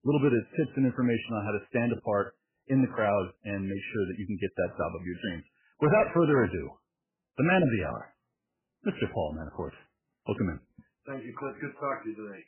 little bit of tips and information on how to stand apart in the crowd and make sure that you can get that job of your dreams. Without further ado, the man of the hour, Mr. Paul Manafort. Welcome in. Thank you, Clint. Good to talk to you today.